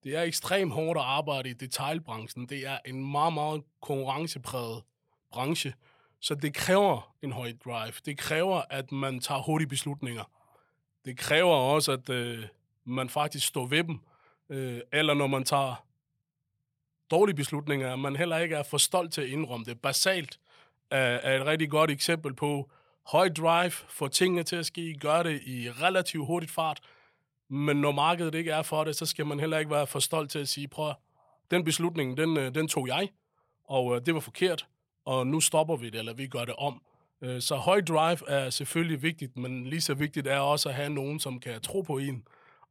Det er ekstremt hårdt at arbejde i detaljbranchen. Det er en meget, meget konkurrencepræget branche. Så det kræver en høj drive. Det kræver, at man tager hurtige beslutninger. Det kræver også, at man faktisk står ved dem. Eller når man tager dårlige beslutninger, at man heller ikke er for stolt til at indrømme det. Basalt er et rigtig godt eksempel på høj drive, få tingene til at ske, gør det i relativt hurtigt fart. Men når markedet ikke er for det, så skal man heller ikke være for stolt til at sige, prøv den beslutning, den, den tog jeg, og det var forkert, og nu stopper vi det, eller vi gør det om. Så høj drive er selvfølgelig vigtigt, men lige så vigtigt er også at have nogen, som kan tro på en,